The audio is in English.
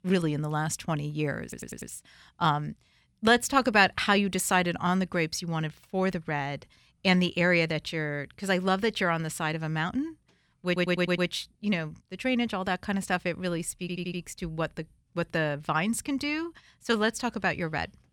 really in the last twenty years. Um, let's talk about how you decided on the grapes you wanted for the red and the area that you're. Because I love that you're on the side of a mountain, which you know the drainage, all that kind of stuff. It really speaks to what the what the vines can do. So let's talk about your red.